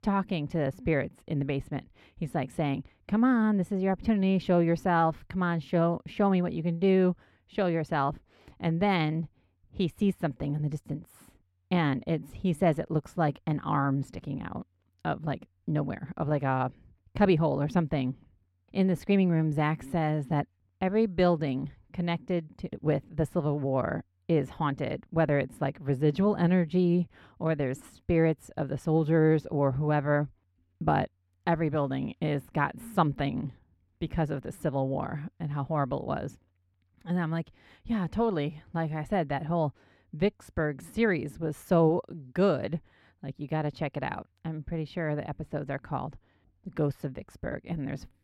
talking to the spirits in the basement. He's like saying, "Come on, this is your opportunity, show yourself, come on, show, show me what you can do, show yourself. And then he sees something in the distance. and it's he says it looks like an arm sticking out of like nowhere of like a cubbyhole or something in the screaming room zach says that every building connected to, with the civil war is haunted whether it's like residual energy or there's spirits of the soldiers or whoever but every building is got something because of the civil war and how horrible it was and i'm like yeah totally like i said that whole vicksburg series was so good like, you gotta check it out. I'm pretty sure the episodes are called The Ghosts of Vicksburg, and there's